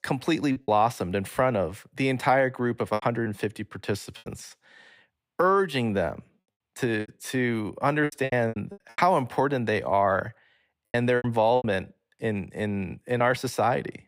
completely blossomed in front of the entire group of 150 participants urging them to, to understand how important they are and their involvement in in, in our society